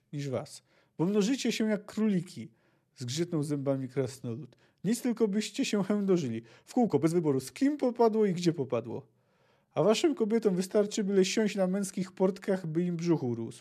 niż was, bo mnożycie się jak króliki, zgrzytnął zębami krasnolud. Nic tylko byście się dożyli. W kółko bez wyboru z kim popadło i gdzie popadło. A waszym kobietom wystarczy byle siąść na męskich portkach, by im brzuch